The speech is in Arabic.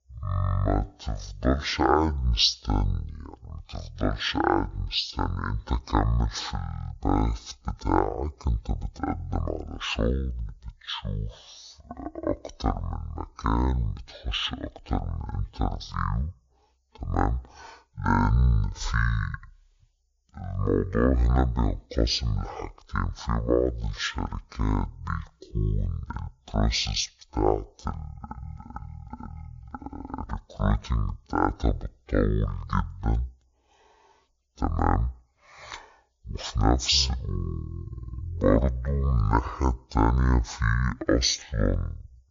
ما تفضلش قاعد مستني يعني ما تفضلش قاعد مستني انت كمل في الباث بتاعك انت بتقدم على شغل بتشوف اكتر من مكان بتخش اكتر من انترفيو تمام لان في الموضوع هنا بينقسم لحاجتين في بعض الشركات بيكون البروسيس بتاعت الريكروتنج بتاعتها بتطول جدا تمام وفي نفس وبرده من الناحيه الثانيه في اصلا